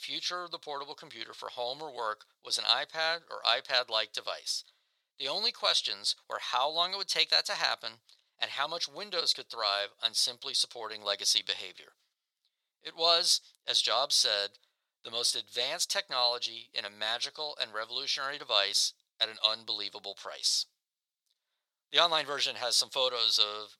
future of the portable computer for home or work was an iPad or iPad-like device. The only questions were how long it would take that to happen and how much Windows could thrive on simply supporting legacy behavior. It was, as Jobs said, the most advanced technology in a magical and revolutionary device. At an unbelievable price. The online version has some photos of